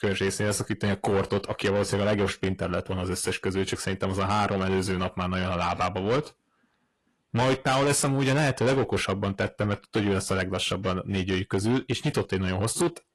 leszakítani a kortot, aki valószínűleg a legjobb sprinter lett volna az összes közül, csak szerintem az a három előző nap már nagyon a lábába volt. Majd Pául amúgy a lehető legokosabban tettem, mert tudjuk, hogy ő lesz a leglassabban a négy közül, és nyitott egy nagyon hosszút,